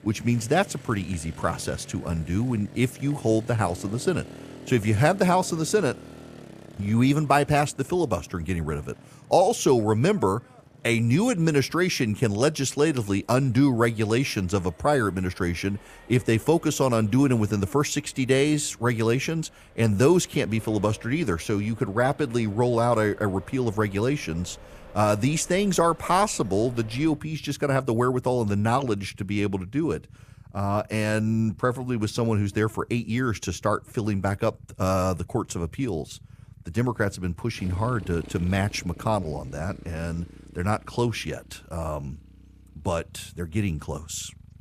Which means that's a pretty easy process to undo, and if you hold the House and the Senate, so if you have the House and the Senate, you even bypass the filibuster and getting rid of it. Also, remember. A new administration can legislatively undo regulations of a prior administration if they focus on undoing them within the first sixty days. Regulations and those can't be filibustered either, so you could rapidly roll out a, a repeal of regulations. Uh, these things are possible. The GOP's just going to have the wherewithal and the knowledge to be able to do it, uh, and preferably with someone who's there for eight years to start filling back up uh, the courts of appeals. The Democrats have been pushing hard to, to match McConnell on that, and. They're not close yet, um, but they're getting close.